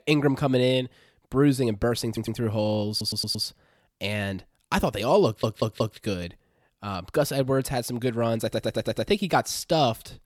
ingram coming in bruising and bursting through holes and i thought they all looked good uh, gus edwards had some good runs i think he got stuffed